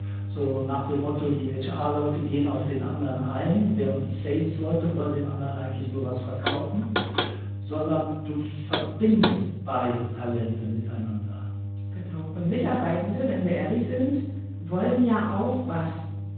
So nach dem Motto, die HR-Leute gehen auf den anderen ein, während die Sales-Leute wollen dem anderen eigentlich nur was verkaufen, sondern du verbindest beide Talente miteinander. Genau. Und Mitarbeitende, wenn wir ehrlich sind, wollen ja auch was.